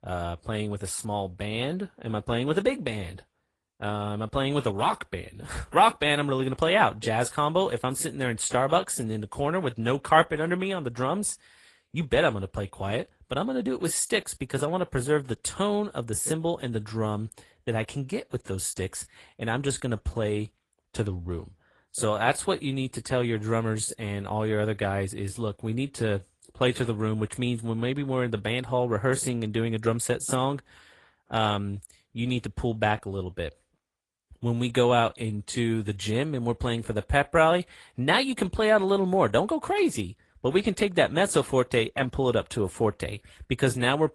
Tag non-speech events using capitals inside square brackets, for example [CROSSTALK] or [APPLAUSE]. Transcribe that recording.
playing with a small band am i playing with a big band uh, am i playing with a rock band [LAUGHS] rock band i'm really going to play out jazz combo if i'm sitting there in starbucks and in the corner with no carpet under me on the drums you bet i'm going to play quiet but i'm going to do it with sticks because i want to preserve the tone of the cymbal and the drum that i can get with those sticks and i'm just going to play to the room so that's what you need to tell your drummers and all your other guys is look we need to Play to the room, which means when maybe we're in the band hall rehearsing and doing a drum set song, um, you need to pull back a little bit. When we go out into the gym and we're playing for the pep rally, now you can play out a little more. Don't go crazy, but we can take that mezzo forte and pull it up to a forte because now we're